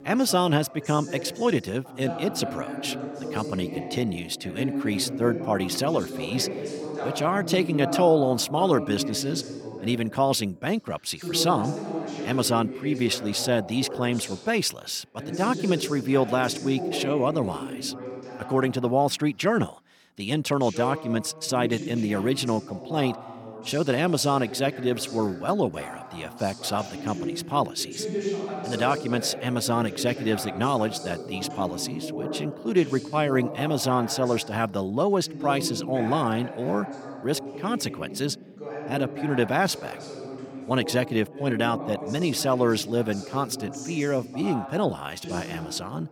Amazon has become exploitative in its approach. The company continues to increase third party seller fees, which are taking a toll on smaller businesses and even causing bankruptcy for some. Amazon previously said these claims were baseless, but the documents revealed last week show otherwise. According to the Wall Street Journal, the internal documents cited in the original complaint show that Amazon executives were well aware of the effects of the company's policies. In the documents, Amazon executives acknowledged that these policies, which included requiring Amazon sellers to have the lowest prices online or risk consequences, had a punitive aspect. One executive pointed out that many sellers live in constant fear of being penalized by Amazon